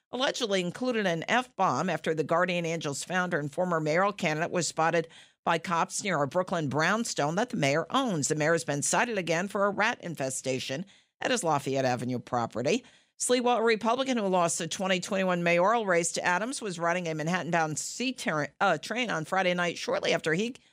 Allegedly included an F-bomb after the Guardian Angels founder and former mayoral candidate was spotted by cops near a Brooklyn brownstone that the mayor owns. The mayor has been cited again for a rat infestation at his Lafayette Avenue property. Sliwa, a Republican who lost the 2021 mayoral race to Adams, was riding a Manhattan-bound C t- uh, train on Friday night shortly after he